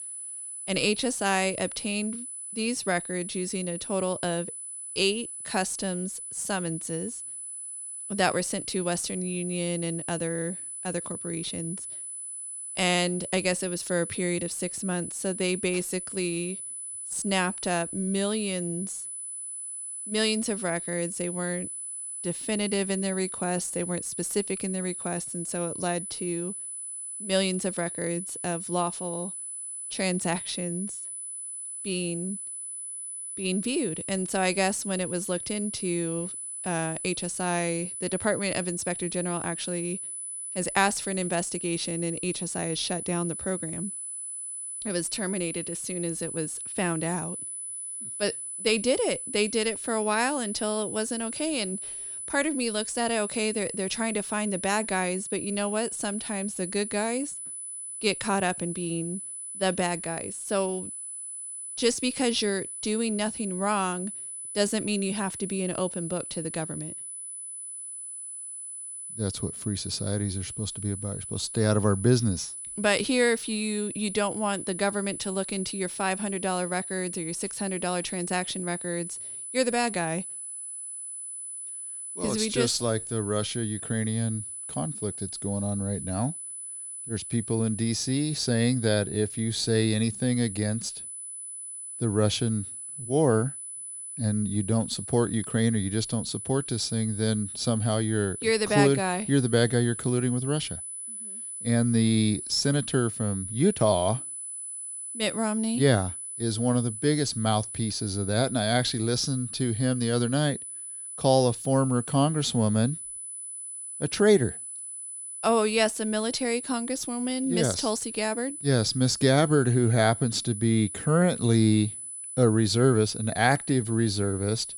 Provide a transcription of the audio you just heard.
And HSI obtained these records using a total of eight customs summonses that were sent to Western Union and other other corporations and i guess it was for a period of 6 months so they basically snapped up millions millions of records they weren't definitive in their requests they weren't specific in their requests and so it led to millions of records of lawful transactions being being viewed. And so I guess when it was looked into, uh, HSI, the Department of Inspector General actually has asked for an investigation and HSI has shut down the program. It was terminated as soon as it was found out. But they did it. They did it for a while until it wasn't okay. And part of me looks at it okay, they're, they're trying to find the bad guys. But you know what? Sometimes the good guys get caught up in being the bad guys. So just because you're doing nothing wrong doesn't mean you have to be an open book to the government. that's what free societies are supposed to be about you're supposed to stay out of our business but here if you you don't want the government to look into your five hundred dollar records or your six hundred dollar transaction records you're the bad guy. well we it's just, just like the russia ukrainian conflict that's going on right now there's people in d c saying that if you say anything against the russian war and you don't support ukraine or you just don't support this thing then somehow you're you're the collu- bad guy you're the bad guy you're colluding with russia mm-hmm. and the senator from utah Mitt Romney yeah is one of the biggest mouthpieces of that and i actually listened to him the other night call a former congresswoman a traitor Oh yes, a military congresswoman, Miss yes. Tulsi Gabbard. Yes, Miss Gabbard, who happens to be currently a reservist, an active reservist,